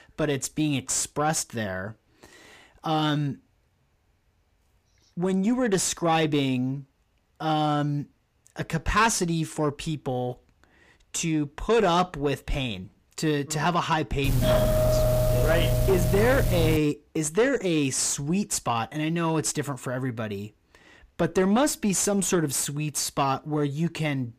but it's being expressed there um when you were describing um a capacity for people to put up with pain to right. to have a high pain tolerance right is there a is there a sweet spot and i know it's different for everybody but there must be some sort of sweet spot where you can